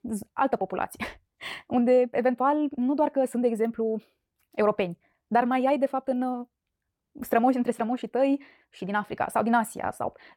altă populație, unde eventual nu doar că sunt de exemplu europeni, dar mai ai de fapt în Strămoși, între strămoșii tăi și din Africa sau din Asia sau